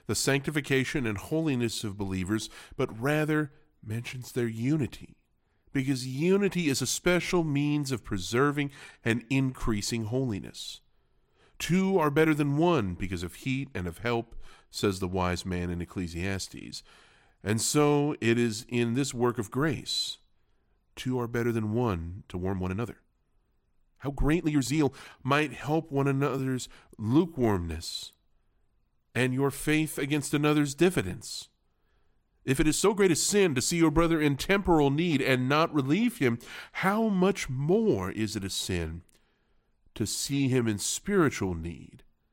the sanctification and holiness of believers, but rather mentions their unity, because unity is a special means of preserving and increasing holiness. Two are better than one because of heat and of help, says the wise man in Ecclesiastes. And so it is in this work of grace. Two are better than one to warm one another. How greatly your zeal might help one another's lukewarmness and your faith against another's diffidence. If it is so great a sin to see your brother in temporal need and not relieve him, how much more is it a sin to see him in spiritual need